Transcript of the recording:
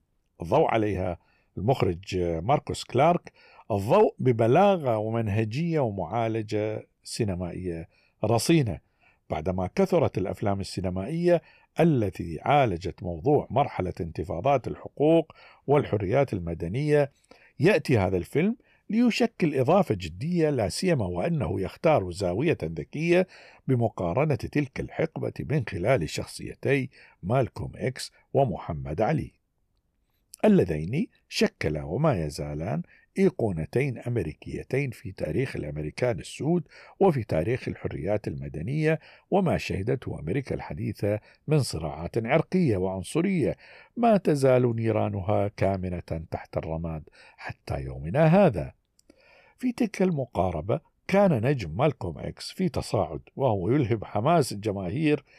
عليها المخرج ماركوس كلارك الضوء ببلاغه ومنهجيه ومعالجه سينمائيه رصينه بعدما كثرت الافلام السينمائيه التي عالجت موضوع مرحله انتفاضات الحقوق والحريات المدنيه يأتي هذا الفيلم ليشكل إضافة جدية لاسيما وأنه يختار زاوية ذكية بمقارنة تلك الحقبة من خلال شخصيتي مالكوم إكس ومحمد علي، اللذين شكلا وما يزالان إيقونتين أمريكيتين في تاريخ الأمريكان السود وفي تاريخ الحريات المدنية وما شهدته أمريكا الحديثة من صراعات عرقية وعنصرية ما تزال نيرانها كامنة تحت الرماد حتى يومنا هذا في تلك المقاربة كان نجم مالكوم إكس في تصاعد وهو يلهب حماس الجماهير